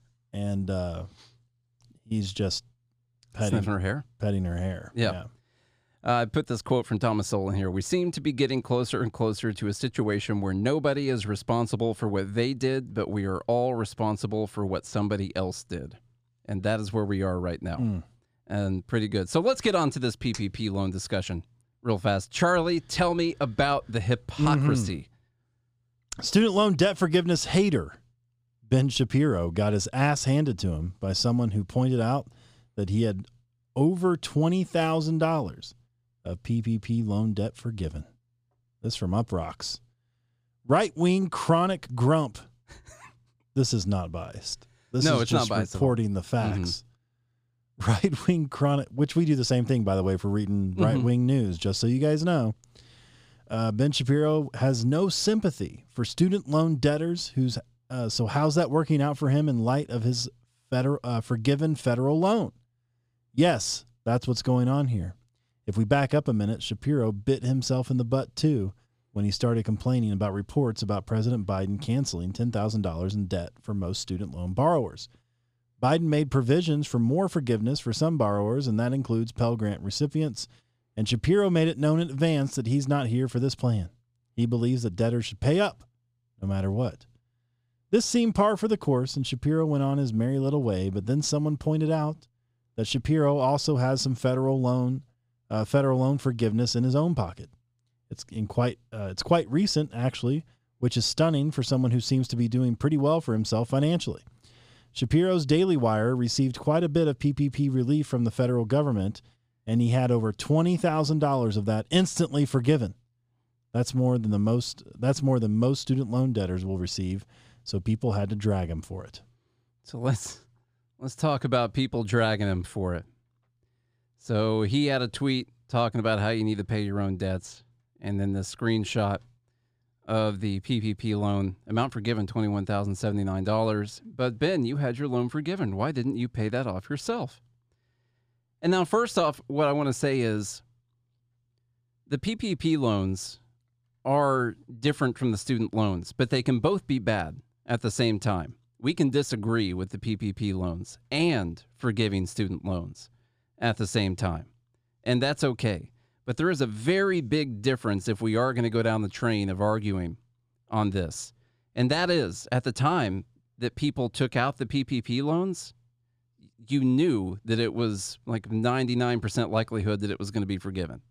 and uh, he's just petting Smacking her hair. Petting her hair. Yeah. yeah. Uh, I put this quote from Thomas Solon here We seem to be getting closer and closer to a situation where nobody is responsible for what they did, but we are all responsible for what somebody else did. And that is where we are right now. Mm. And pretty good. So let's get on to this PPP loan discussion real fast. Charlie, tell me about the hypocrisy. Mm-hmm. Student loan debt forgiveness hater. Ben Shapiro got his ass handed to him by someone who pointed out that he had over $20,000 of PPP loan debt forgiven. This from Uprocks. Right-wing chronic grump. This is not biased. This no, is it's just not biased reporting the facts. Mm-hmm. Right-wing chronic which we do the same thing by the way for reading mm-hmm. right-wing news just so you guys know. Uh, ben Shapiro has no sympathy for student loan debtors. Who's uh, so? How's that working out for him in light of his federal uh, forgiven federal loan? Yes, that's what's going on here. If we back up a minute, Shapiro bit himself in the butt too when he started complaining about reports about President Biden canceling ten thousand dollars in debt for most student loan borrowers. Biden made provisions for more forgiveness for some borrowers, and that includes Pell Grant recipients. And Shapiro made it known in advance that he's not here for this plan. He believes that debtors should pay up, no matter what. This seemed par for the course, and Shapiro went on his merry little way. But then someone pointed out that Shapiro also has some federal loan, uh, federal loan forgiveness in his own pocket. It's in quite, uh, it's quite recent actually, which is stunning for someone who seems to be doing pretty well for himself financially. Shapiro's daily wire received quite a bit of PPP relief from the federal government and he had over $20,000 of that instantly forgiven. That's more than the most that's more than most student loan debtors will receive, so people had to drag him for it. So let's let's talk about people dragging him for it. So he had a tweet talking about how you need to pay your own debts and then the screenshot of the PPP loan amount forgiven $21,079, but Ben, you had your loan forgiven. Why didn't you pay that off yourself? And now, first off, what I want to say is the PPP loans are different from the student loans, but they can both be bad at the same time. We can disagree with the PPP loans and forgiving student loans at the same time. And that's okay. But there is a very big difference if we are going to go down the train of arguing on this. And that is at the time that people took out the PPP loans you knew that it was like ninety nine percent likelihood that it was going to be forgiven